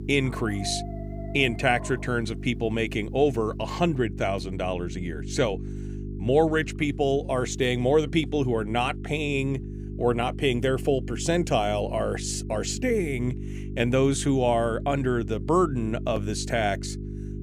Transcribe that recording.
increase in tax returns of people making over $100,000 a year. So more rich people are staying, more of the people who are not paying. Or not paying their full percentile are are staying, and those who are under the burden of this tax,